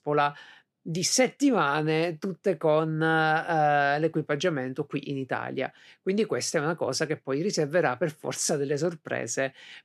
Di settimane tutte con uh, l'equipaggiamento qui in Italia. Quindi, questa è una cosa che poi riserverà per forza delle sorprese,